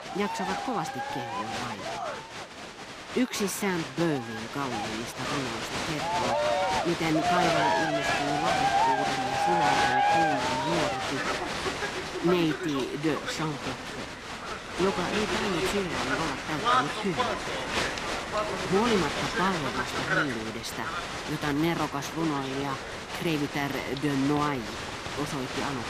jaksavat kovasti kehua vaimoaan. Yksi Sam Bövin kauneimmista runoista kertoo, miten kaivolle ilmestyy lahjakkuuden ja sulouden kruunaama nuori tyttö, neiti de Champlatreau, joka ei tainnut silloin olla täyttänyt kymmentäkään. Huolimatta palvovasta hellyydestä, jota nerokas runoilija Kreivitar de Noai osoitti